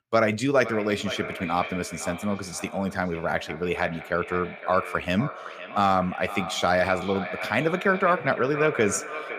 But I do like the relationship between Optimus and Sentinel because it's the only time we've ever actually really had any character arc for him. Um, I think Shia has a little kind of a character arc, not really, though, because